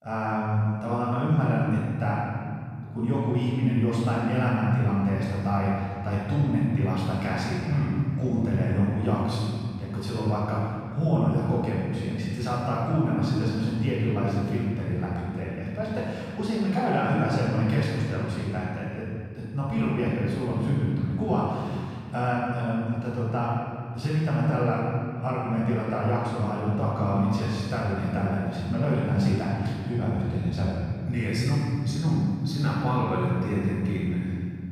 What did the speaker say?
ähm, tavallaan mä ymmärrän, että kun joku ihminen jostain elämäntilanteesta tai, tai tunnetilasta käsin mm. kuuntelee jonkun jakson, tiedätkö, että sillä on vaikka huonoja kokemuksia, niin sitten se saattaa kuunnella sitä semmoisen tietynlaisen filterin läpi. Sitten usein me käydään hyvä semmoinen keskustelu siitä, että, että, että, että no piru viekö, että sulla on syntynyt tämmöinen kuva. Ähm, äh, mutta tota, se mitä mä tällä argumentilla tai jaksolla ajoin takaa on itse asiassa tällainen ja tällainen. Sitten me löydetään siitä hyvä yhteinen sävel. Niin, ja sinun, sinun sinä palvelet tietenkin